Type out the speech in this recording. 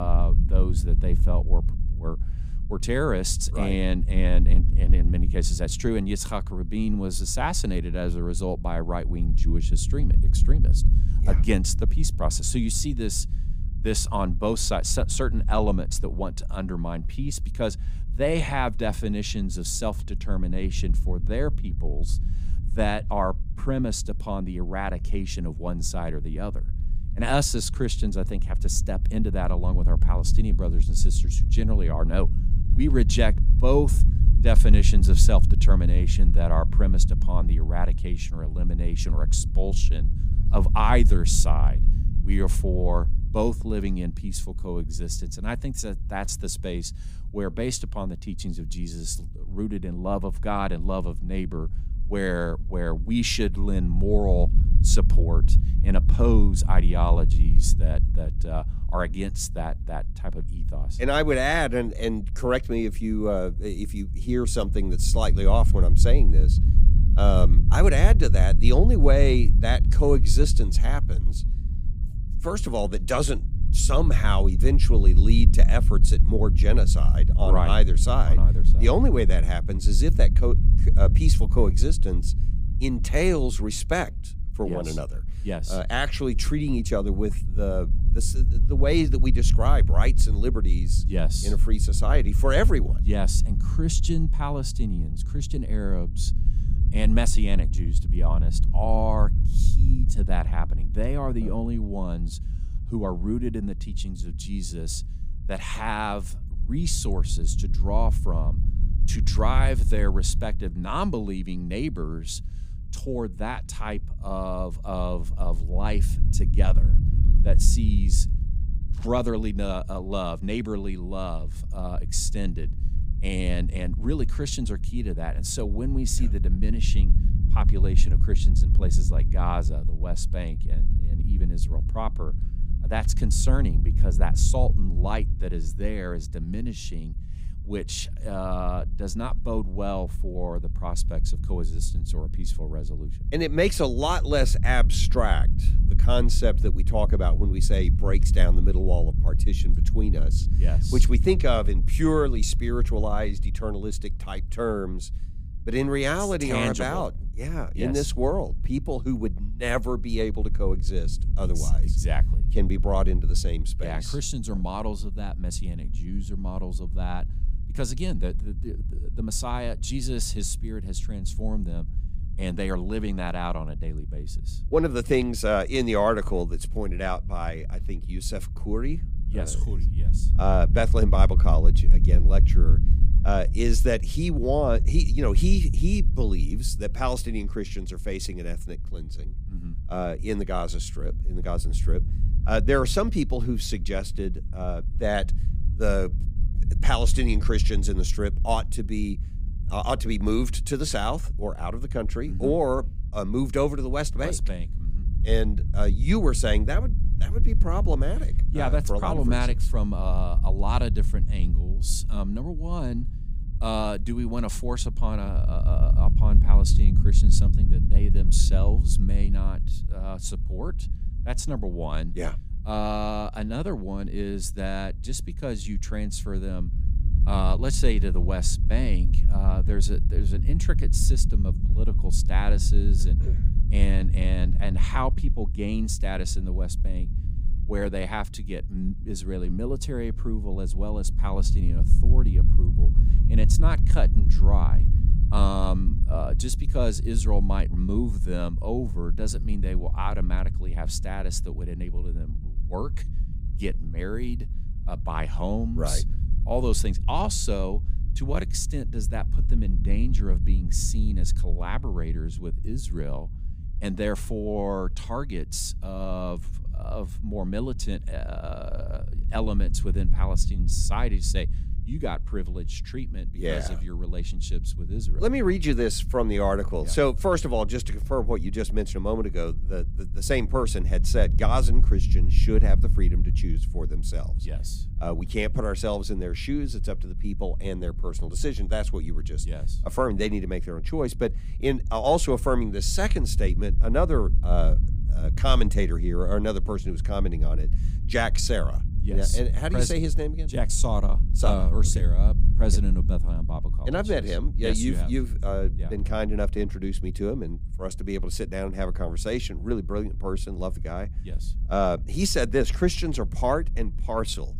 those that they felt were were. Were terrorists, right. and, and, and, and in many cases, that's true. And Yitzhak Rabin was assassinated as a result by a right wing Jewish extremist yeah. against the peace process. So you see this, this on both sides, certain elements that want to undermine peace because they have definitions of self determination for their peoples that are premised upon the eradication of one side or the other. And us as Christians, I think, have to step into that along with our Palestinian brothers and sisters who generally are no we reject both definitions of self-determination that are premised upon the eradication or elimination or expulsion of either side we are for both living in peaceful coexistence and i think that that's the space where based upon the teachings of jesus rooted in love of god and love of neighbor where where we should lend moral support and oppose ideologies that, that uh, are against that, that type of ethos and I would add and, and correct me if you uh, if you hear something that's slightly off when I'm saying this um, I would add to that the only way that coexistence happens first of all that doesn't somehow eventually lead to efforts at more genocide on, right. either, side. on either side the only way that happens is if that co- uh, peaceful coexistence entails respect, for yes. one another yes uh, actually treating each other with the, the the ways that we describe rights and liberties yes in a free society for everyone. yes and Christian Palestinians, Christian Arabs and Messianic Jews to be honest are key to that happening. They are the right. only ones who are rooted in the teachings of Jesus that have resources to draw from to drive their respective non-believing neighbors, Toward that type of of, of life together mm-hmm. that sees brotherly uh, love, neighborly love uh, extended. And and really Christians are key to that. And so when we see yeah. the diminishing population of Christians in places like Gaza, the West Bank, and, and even Israel proper, mm-hmm. that's concerning because that salt and light that is there is diminishing. Which uh, does not bode well for the prospects of coexistence or a peaceful resolution. And it makes a lot less abstract the concept that we talk about when we say breaks down the middle wall of partition between us, yes. which we think of in purely spiritualized, eternalistic type terms, but in reality are about, yeah, yes. in this world, people who would never be able to coexist otherwise exactly. can be brought into the same space. Yeah, Christians are models of that, Messianic Jews are models of that. Because again, the, the the the Messiah Jesus, His Spirit has transformed them, and they are living that out on a daily basis. One of the things uh, in the article that's pointed out by I think Yusef Kuri, yes, uh, Kuri, yes, uh, Bethlehem Bible College, again, lecturer, uh, is that he want he you know he he believes that Palestinian Christians are facing an ethnic cleansing mm-hmm. uh, in the Gaza Strip. In the Gaza Strip, uh, there are some people who've suggested uh, that the Palestinian Christians in the strip ought to be uh, ought to be moved to the south or out of the country mm-hmm. or uh, moved over to the west bank, west bank. Mm-hmm. and uh, you were saying that would that would be problematic yeah that's uh, problematic from uh, a lot of different angles um, number one uh, do we want to force upon a, uh, upon Palestinian Christians something that they themselves may not uh, support that's number one yeah uh, another one is that just because you transfer them, uh, let's say to the West Bank, uh, there's, a, there's an intricate system of political statuses and, and, and, and how people gain status in the West Bank where they have to get Israeli military approval as well as Palestinian Authority approval. And it's not cut and dry. Um, uh, just because israel might move them over doesn't mean they will automatically have status that would enable them to work get married uh, buy homes right. all those things also to what extent does that put them in danger of being seen as collaborators with israel and therefore targets of, of more militant uh, elements within palestinian society say you got privileged treatment because yeah. of your relationships with Israel. Let me read you this from the article. Yeah. So, first of all, just to confirm what you just mentioned a moment ago, the, the, the same person had said Gazan Christians should have the freedom to choose for themselves. Yes. Uh, we can't put ourselves in their shoes. It's up to the people and their personal decision. That's what you were just yes. affirming. They need to make their own choice. But, in also affirming the second statement, another uh, uh, commentator here, or another person who was commenting on it, Jack Sarah. Yes. And how do you say his name again? Jack Sada, or Sarah, president of Bethlehem Baba College. And I've met him. Yeah, you've you've, uh, been kind enough to introduce me to him and for us to be able to sit down and have a conversation. Really brilliant person. Love the guy. Yes. Uh, He said this Christians are part and parcel,